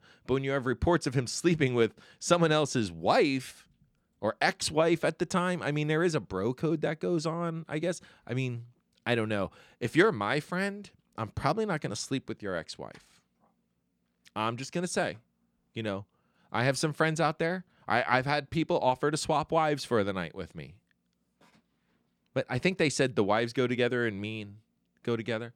but when you have reports of him sleeping with someone else's wife or ex-wife at the time, I mean there is a bro code that goes on, I guess I mean, I don't know. If you're my friend, I'm probably not gonna sleep with your ex-wife. I'm just gonna say, you know, I have some friends out there. I, I've had people offer to swap wives for the night with me. But I think they said the wives go together and mean go together